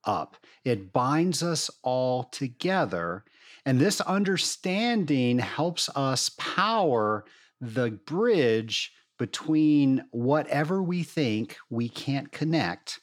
up, it binds us all together. And this understanding helps us power the bridge between whatever we think we can't connect.